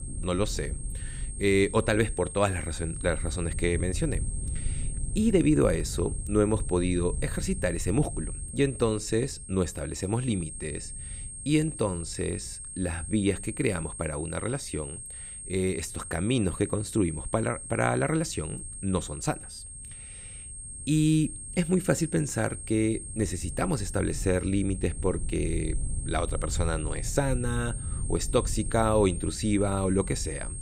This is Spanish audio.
no lo sé, eh, o tal vez por todas las, razo- las razones que mencioné. Y debido a eso no hemos podido ejercitar ese músculo y entonces no establecemos límites. Y entonces las vías que creamos para una relación, eh, estos caminos que construimos para la, para la relación, no son sanas. Y es muy fácil pensar que necesitamos establecer límites porque la otra persona no es sana, o es tóxica, o intrusiva, o lo que sea.